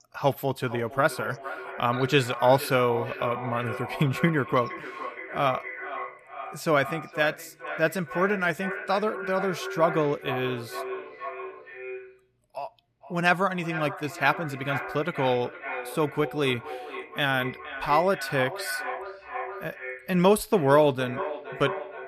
helpful to the oppressor um which is also a martin luther king jr quote uh so i think that's that's important i think the other the other struggle is uh, whenever anything like this happens it becomes political so quickly and politics uh, in most of the world and but